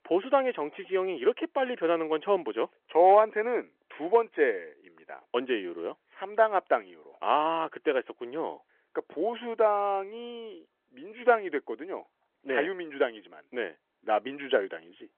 보수당의 정치 지형이 이렇게 빨리 변하는 건 처음 보죠. 저한테는 두 번째입니다. 언제 이후로요? 3당합당 이후로. 아 그때가 있었군요. 그러니까 보수당이 민주당이 됐거든요. 네. 자유민주당이지만. 네. 나 민주자유당이지.